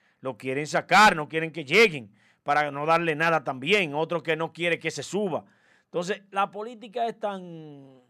lo quieren sacar, no quieren que lleguen para no darle nada también. Otros que no quieren que se suba. Entonces, la política es tan,